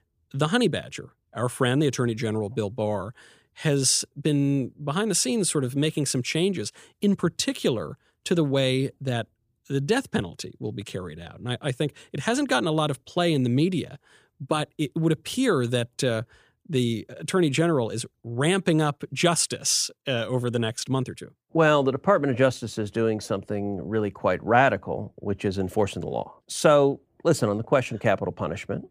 The honey badger, our friend, the Attorney General Bill Barr, has been behind the scenes sort of making some changes, in particular to the way that the death penalty will be carried out. And I, I think it hasn't gotten a lot of play in the media. But it would appear that uh, the Attorney General is ramping up justice uh, over the next month or two. Well, the Department of Justice is doing something really quite radical, which is enforcing the law. So, listen, on the question of capital punishment,